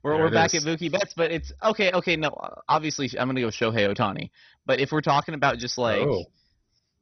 we're, we're back is. at Mookie Betts. But it's okay, okay. No, obviously I'm gonna go with Shohei Otani. But if we're talking about just like, oh,